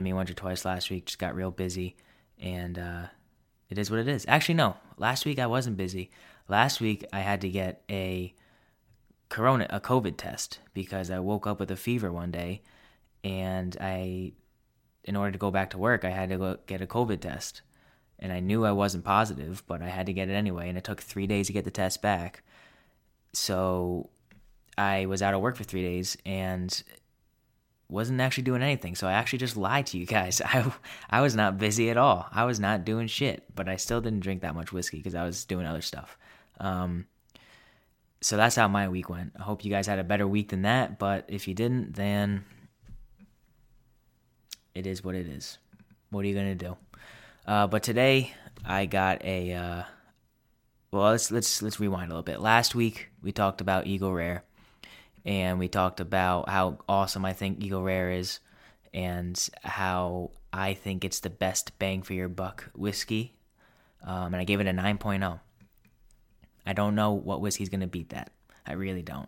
me once or twice last week. Just got real busy. And uh, it is what it is. Actually, no. Last week I wasn't busy. Last week I had to get a. Corona, a COVID test because I woke up with a fever one day. And I, in order to go back to work, I had to go get a COVID test. And I knew I wasn't positive, but I had to get it anyway. And it took three days to get the test back. So I was out of work for three days and wasn't actually doing anything. So I actually just lied to you guys. I, I was not busy at all. I was not doing shit, but I still didn't drink that much whiskey because I was doing other stuff. Um, so that's how my week went i hope you guys had a better week than that but if you didn't then it is what it is what are you gonna do uh, but today i got a uh, well let's, let's let's rewind a little bit last week we talked about eagle rare and we talked about how awesome i think eagle rare is and how i think it's the best bang for your buck whiskey um, and i gave it a 9.0 I don't know what was he's going to beat that. I really